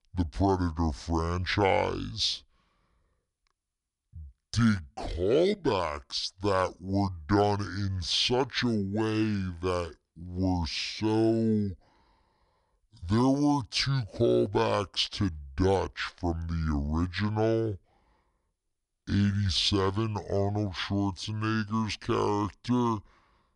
the predator franchise did callbacks that were done in such a way that were so there were two callbacks to Dutch from the original 87 Arnold Schwarzenegger's character